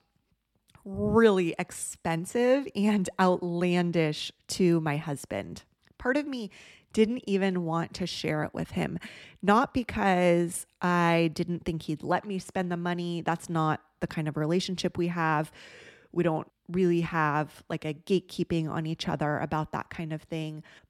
really expensive and outlandish to my husband. Part of me didn't even want to share it with him. Not because I didn't think he'd let me spend the money. That's not the kind of relationship we have. We don't really have like a gatekeeping on each other about that kind of thing,